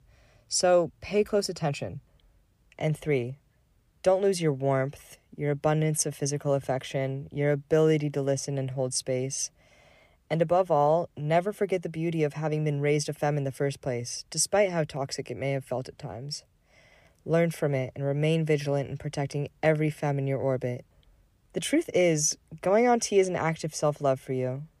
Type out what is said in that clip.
So pay close attention. And three, don't lose your warmth, your abundance of physical affection, your ability to listen and hold space. And above all, never forget the beauty of having been raised a femme in the first place, despite how toxic it may have felt at times. Learn from it and remain vigilant in protecting every femme in your orbit. The truth is, going on tea is an act of self love for you.